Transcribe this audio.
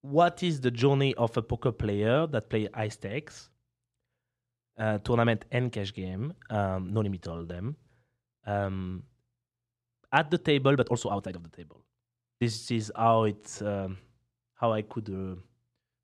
what is the journey of a poker player that play high stakes uh, tournament and cash game, um, no limit all them um, at the table, but also outside of the table. This is how it, uh, how I could uh,